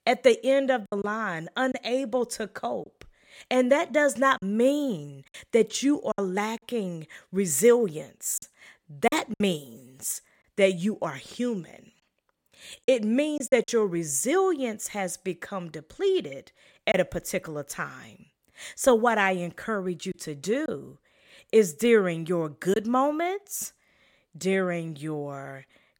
at the end of the line, unable to cope. And that does not mean that you are lacking resilience, that means that you are human. It means that your resilience has become depleted at a particular time. So, what I encourage you to do is during your good moments, during your